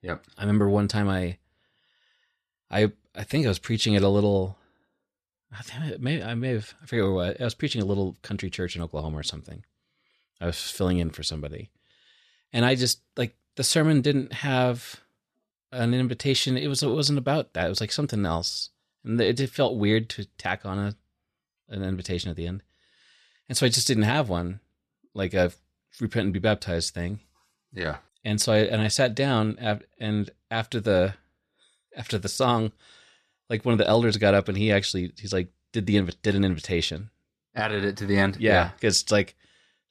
Yeah. I remember one time I, I, I think I was preaching at a little, I think may, I may have, I forget what I was preaching at a little country church in Oklahoma or something. I was filling in for somebody and I just like the sermon didn't have an invitation. It was, it wasn't about that. It was like something else. And the, it just felt weird to tack on a, an invitation at the end, and so I just didn't have one, like a repent and be baptized thing. Yeah, and so I and I sat down at, and after the after the song, like one of the elders got up and he actually he's like did the did an invitation, added it to the end. Yeah, because yeah. it's like